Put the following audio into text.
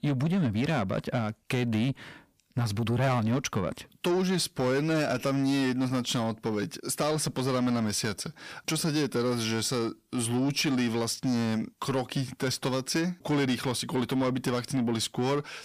ju budeme vyrábať a kedy nás budú reálne očkovať? To už je spojené a tam nie je jednoznačná odpoveď. Stále sa pozeráme na mesiace. Čo sa deje teraz, že sa zlúčili vlastne kroky testovacie kvôli rýchlosti, kvôli tomu, aby tie vakcíny boli skôr,